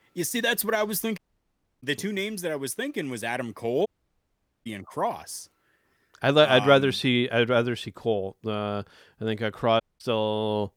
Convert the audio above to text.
You see, that's what I was thinking the two names that I was thinking was Adam Cole Karrion Cross. I'd, l- um, I'd rather see I'd rather see cole uh, i think i cross still